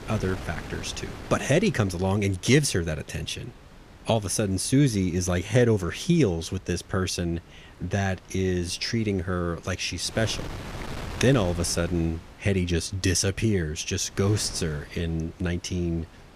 other factors too. But Hetty comes along and gives her that attention. All of a sudden, Susie is like head over heels with this person that is treating her like she's special. Then all of a sudden Hetty just disappears, just ghosts her in nineteen